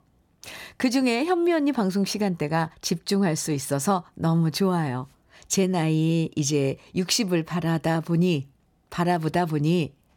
그 중에 현미 언니 방송 시간대가 집중할 수 있어서 너무 좋아요. 제 나이 이제 60을 바라다 보니, 바라보다 보니,